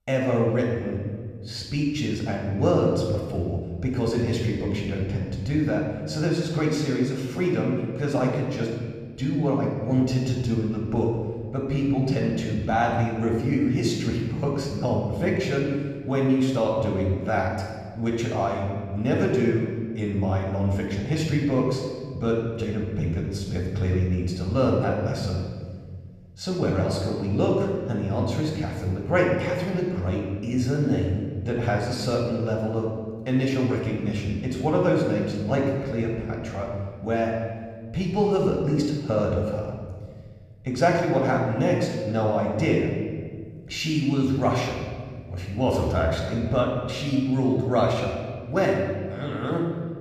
ever written speeches and words before, because in history books you don't tend to do that. So there was this great series of freedom because I could just do what I wanted to do in the book. But people tend to badly review history books, non-fiction, when you start doing that, which I never do in my non-fiction history books, but Jada Pinkett Smith clearly needs to learn that lesson. So where else can we look? And the answer is Catherine the Great. And Catherine the Great is a name that has a certain level of initial recognition. It's one of those names like Cleopatra, where people have at least heard of her exactly what happened next? no idea. she was russian. well, she wasn't actually, but she ruled russia. when? I don't know.